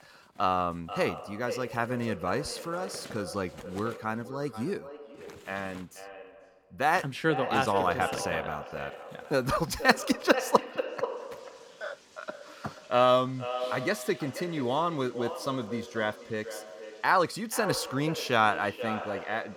um, Hey, do you guys like have any advice for us? Because like we're kind of like you, and that I'm sure they all I have to like say that. about that. Yeah, uh, they'll ask it just like um i guess to continue on with with some of these draft picks alex you'd send a screenshot i think like at,